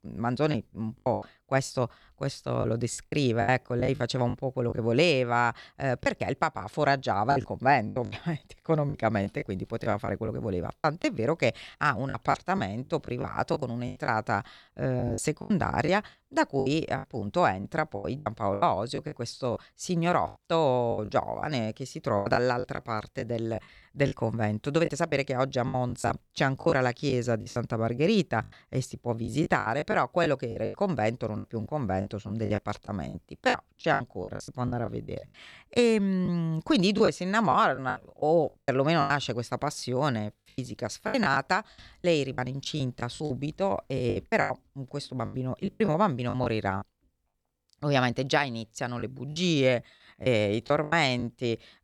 Manzoni, un po'. Questo, questo lo descrive, ecco, lei faceva un po' quello che voleva eh, perché il papà foraggiava il convento, ovviamente economicamente, quindi poteva fare quello che voleva. Tant'è vero che ha un appartamento privato con un'entrata eh, secondaria, da cui appunto entra poi Giampaolo Osio, che è questo signorotto giovane che si trova dall'altra parte del, del convento. Dovete sapere che oggi a Monza c'è ancora la chiesa di Santa Margherita e si può visitare, però, quello che era il convento non. È più un convento, sono degli appartamenti, però c'è ancora, si può andare a vedere. E quindi i due si innamorano o perlomeno nasce questa passione fisica sfrenata. Lei rimane incinta subito, e però questo bambino, il primo bambino morirà. Ovviamente, già iniziano le bugie. E i tormenti